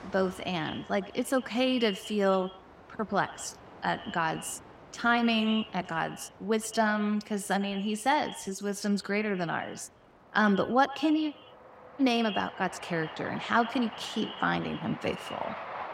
both and like it's okay to feel perplexed at God's timing, at God's wisdom, because I mean he says his wisdom's greater than ours. Um, but what can you name about God's character and how can you keep finding him faithful?